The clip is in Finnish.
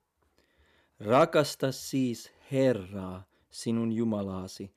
Rakasta siis Herraa, sinun Jumalaasi,